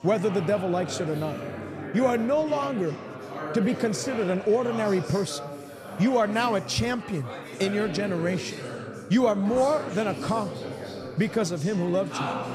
whether the devil likes it or not. You are no longer to be considered an ordinary person, you are now a champion in your generation. You are more than a conqueror because of him who loved you.